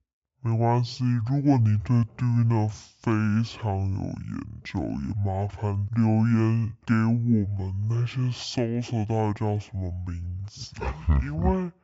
。没关系，如果你对 dinner 非常有研究，也麻烦留言给我们那些 sauce 到底叫什么名字，因为